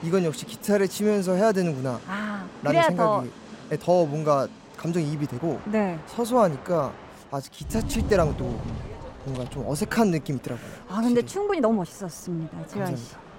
이건 역시 기타를 치면서 해야 되는구나. 아, 라는 생각이. 더, 더 뭔가 감정이 입이 되고, 네. 서서하니까, 아, 기타 칠 때랑은 또 뭔가 좀 어색한 느낌이 있더라고요. 아, 확실히. 근데 충분히 너무 멋있었습니다. 감사합니다 여신.